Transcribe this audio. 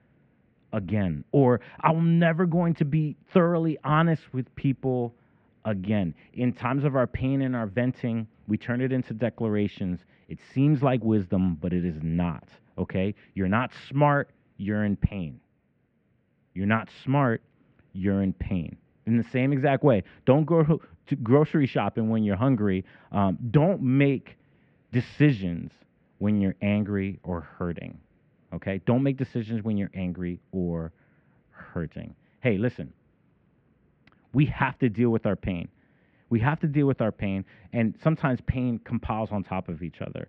again. Or I'm never going to be thoroughly honest with people again. In times of our pain and our venting, we turn it into declarations. It seems like wisdom, but it is not, okay? You're not smart, you're in pain. You're not smart, you're in pain. In the same exact way, don't go to grocery shopping when you're hungry. Um, don't make decisions when you're angry or hurting. Okay? Don't make decisions when you're angry or hurting. Hey, listen, we have to deal with our pain. We have to deal with our pain, and sometimes pain compiles on top of each other.